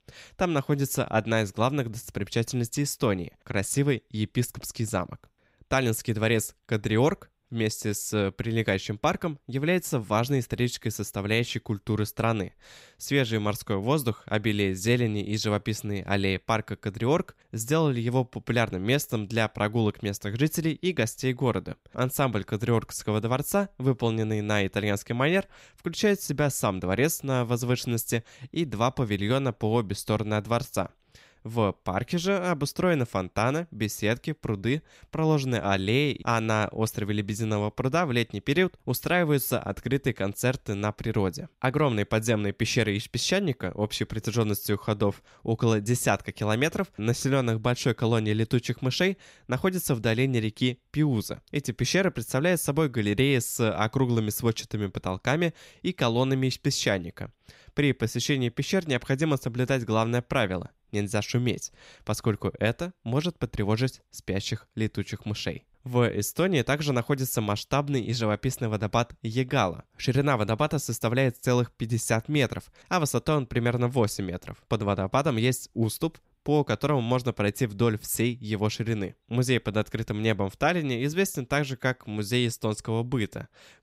Там находится одна из главных достопримечательностей Эстонии – красивый епископский замок. Таллинский дворец Кадриорг вместе с прилегающим парком является важной исторической составляющей культуры страны. Свежий морской воздух, обилие зелени и живописные аллеи парка Кадриорг сделали его популярным местом для прогулок местных жителей и гостей города. Ансамбль Кадриоргского дворца, выполненный на итальянский манер, включает в себя сам дворец на возвышенности и два павильона по обе стороны дворца. В парке же обустроены фонтаны, беседки, пруды, проложены аллеи, а на острове Лебединого пруда в летний период устраиваются открытые концерты на природе. Огромные подземные пещеры из песчаника, общей протяженностью ходов около десятка километров, населенных большой колонией летучих мышей, находятся в долине реки Пиуза. Эти пещеры представляют собой галереи с округлыми сводчатыми потолками и колоннами из песчаника. При посещении пещер необходимо соблюдать главное правило нельзя шуметь, поскольку это может потревожить спящих летучих мышей. В Эстонии также находится масштабный и живописный водопад Егала. Ширина водопада составляет целых 50 метров, а высота он примерно 8 метров. Под водопадом есть уступ, по которому можно пройти вдоль всей его ширины. Музей под открытым небом в Таллине известен также как музей эстонского быта,